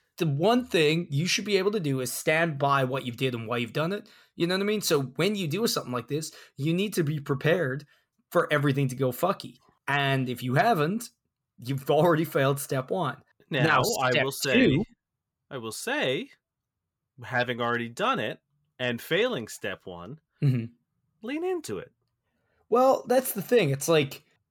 the one thing you should be able to do is stand by what you've did and why you've done it. You know what I mean? So when you do something like this, you need to be prepared for everything to go fucky. And if you haven't, you've already failed step 1. Now, now step I will two, say I will say having already done it. And failing step one mm-hmm. lean into it, well, that's the thing. It's like